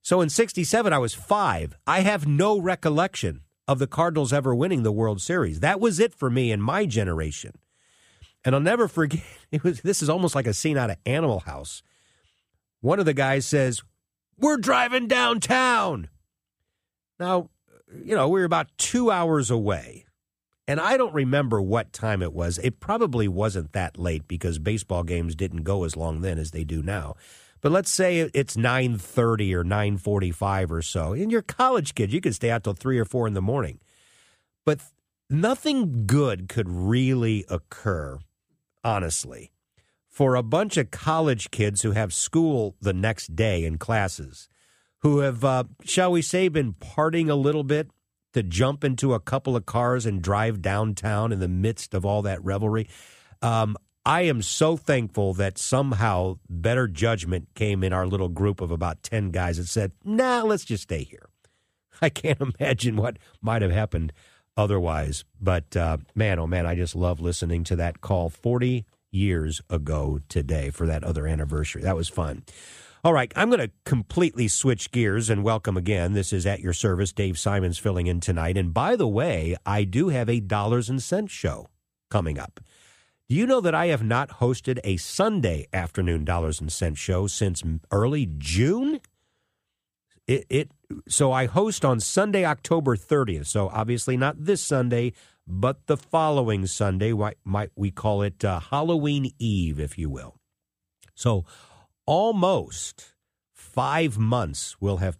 so in 67 i was five i have no recollection of the cardinals ever winning the world series that was it for me and my generation and i'll never forget it was, this is almost like a scene out of animal house one of the guys says, "We're driving downtown." Now, you know we're about two hours away, and I don't remember what time it was. It probably wasn't that late because baseball games didn't go as long then as they do now. But let's say it's nine thirty or nine forty-five or so. And your college kid, you could stay out till three or four in the morning. But nothing good could really occur, honestly for a bunch of college kids who have school the next day in classes who have uh, shall we say been partying a little bit to jump into a couple of cars and drive downtown in the midst of all that revelry. Um, i am so thankful that somehow better judgment came in our little group of about ten guys and said now nah, let's just stay here i can't imagine what might have happened otherwise but uh, man oh man i just love listening to that call forty years ago today for that other anniversary. That was fun. All right, I'm gonna completely switch gears and welcome again. this is at your service Dave Simons filling in tonight and by the way, I do have a dollars and cents show coming up. Do you know that I have not hosted a Sunday afternoon dollars and cents show since early June? It, it so I host on Sunday October 30th. so obviously not this Sunday, but the following sunday why, might we call it uh, halloween eve if you will so almost five months will have